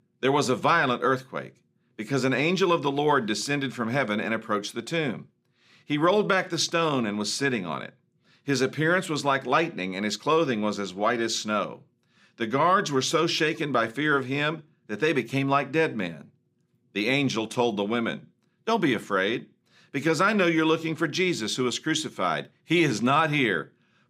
There was a violent earthquake because an angel of the Lord descended from heaven and approached the tomb. He rolled back the stone and was sitting on it. His appearance was like lightning and his clothing was as white as snow. The guards were so shaken by fear of him that they became like dead men. The angel told the women Don't be afraid because I know you're looking for Jesus who was crucified. He is not here,